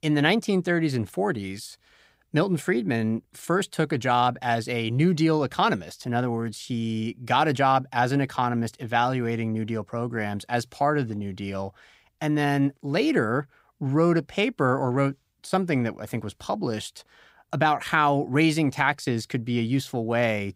in the 1930s and 40s milton friedman first took a job as a new deal economist in other words he got a job as an economist evaluating new deal programs as part of the new deal and then later wrote a paper or wrote something that i think was published about how raising taxes could be a useful way